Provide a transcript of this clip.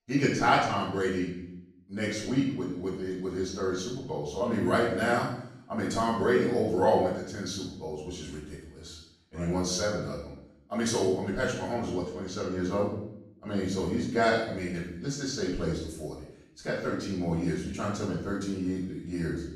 he can tie Tom Brady next week with with the, with his third Super Bowl. So I mm-hmm. mean, right now, I mean Tom Brady overall went to ten Super Bowls, which is ridiculous. And right. he won seven of them. I mean, so I mean Patrick Mahomes is what, twenty seven years old? I mean, so he's got. I mean, if, let's just say he plays the 40. He's got 13 more years. You're trying to tell me 13 ye- years,